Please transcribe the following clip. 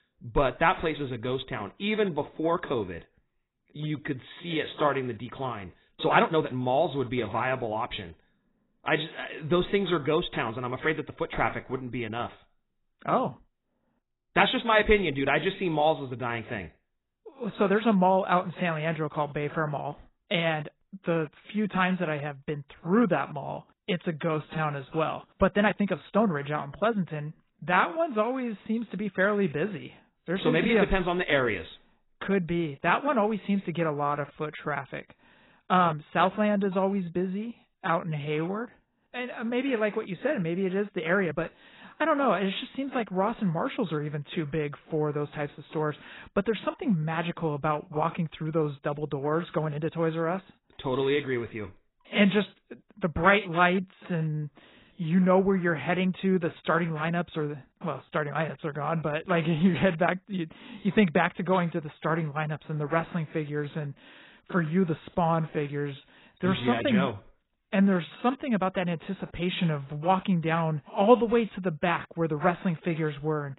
but that place is a ghost town even before COVID. You could see it starting the decline. So I don't know that malls would be a viable option. I just, those things are ghost towns, and I'm afraid that the foot traffic wouldn't be enough. Oh. That's just my opinion, dude. I just see malls as a dying thing. So there's a mall out in San Leandro called Bayfair Mall. And the few times that I have been through that mall, it's a ghost town as well. But then I think of Stone Ridge out in Pleasanton. That one's always seems to be fairly busy. There seems so maybe to be it depends a, on the areas. Could be. That one always seems to get a lot of foot traffic. Um, Southland is always busy out in Hayward. And maybe like what you said, maybe it is the area, but I don't know. It just seems like Ross and Marshalls are even too big for those types of stores. But there's something magical about walking through those double doors going into Toys R Us. Totally agree with you. And just the bright lights and you know where you're heading to the starting lineups or the well, starting lineups are gone, but like you head back you, you think back to going to the starting lineups and the wrestling figures and for you the Spawn figures there's something and there's something about that anticipation of walking down all the way to the back where the wrestling figures were and